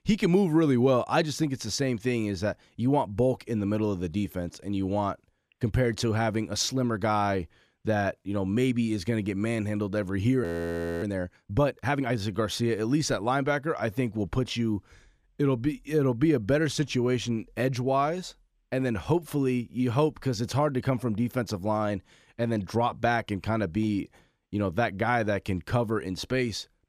he can move really well. I just think it's the same thing: is that you want bulk in the middle of the defense, and you want, compared to having a slimmer guy that you know maybe is going to get manhandled every here and there but having Isaac Garcia at least at linebacker I think will put you it'll be it'll be a better situation edge-wise and then hopefully you hope cuz it's hard to come from defensive line and then drop back and kind of be you know that guy that can cover in space